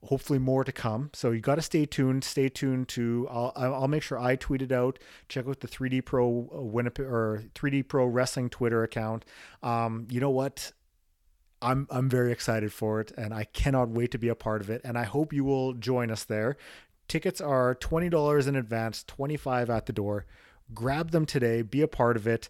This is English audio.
hopefully more to come. So you gotta stay tuned. Stay tuned to I'll I'll make sure I tweet it out. check out the 3D pro Winnipe- or 3D pro wrestling Twitter account. Um, you know what i'm I'm very excited for it and I cannot wait to be a part of it. and I hope you will join us there. Tickets are twenty dollars in advance, twenty five dollars at the door. Grab them today. Be a part of it,